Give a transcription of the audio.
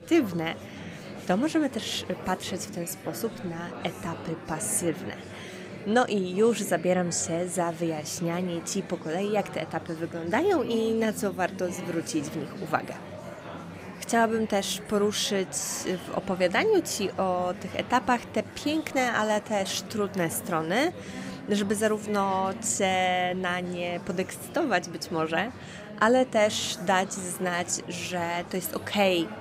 to możemy też patrzeć w ten sposób na etapy pasywne. No i już zabieram się za wyjaśnianie ci po kolei, jak te etapy wyglądają i na co warto zwrócić w nich uwagę. Chciałabym też poruszyć w opowiadaniu Ci o tych etapach te piękne, ale też trudne strony, żeby zarówno Cię na nie podekscytować być może, ale też dać znać, że to jest okej, okay,